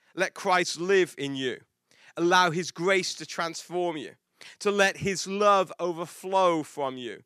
Let Christ live in you. Allow His grace to transform you, to let His love overflow from you,